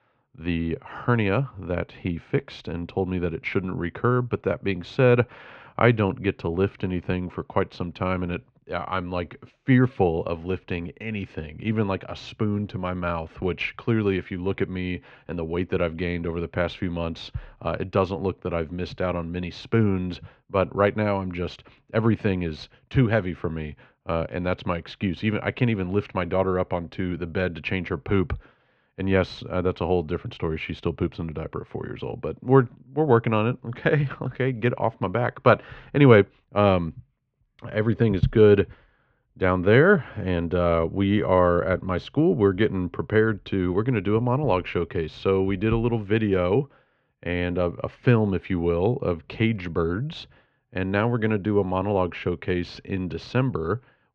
the hernia that he fixed and told me that it shouldn't recur. But that being said, I don't get to lift anything for quite some time and it. I'm like fearful of lifting anything, even like a spoon to my mouth. Which clearly, if you look at me and the weight that I've gained over the past few months, uh, it doesn't look that I've missed out on many spoons. But right now, I'm just everything is too heavy for me, uh, and that's my excuse. Even I can't even lift my daughter up onto the bed to change her poop. And yes, uh, that's a whole different story. She still poops in a diaper at four years old, but we're we're working on it. Okay, okay, get off my back. But anyway, um. Everything is good down there, and uh, we are at my school. We're getting prepared to. We're going to do a monologue showcase. So we did a little video and a, a film, if you will, of cage birds, and now we're going to do a monologue showcase in December